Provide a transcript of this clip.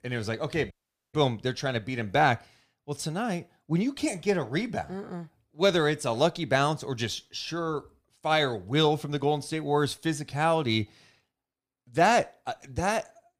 and it was like okay boom they're trying to beat him back well tonight when you can't get a rebound Mm-mm. whether it's a lucky bounce or just sure fire will from the golden state warriors physicality that uh, that